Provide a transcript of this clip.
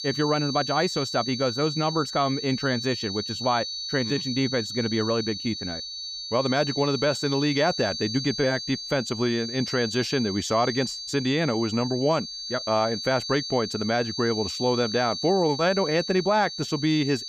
If you're running a bunch of ISO stuff, he goes those numbers come in transition, which is why transition mm-hmm. defense is going to be a really big key tonight. Well, the Magic, one of the best in the league at that, they do get back defensively in, in transition. That we saw it against Indiana, who was number one yep. uh, in fast break points, and the Magic were able to slow them down. For Orlando, Anthony Black, this will be his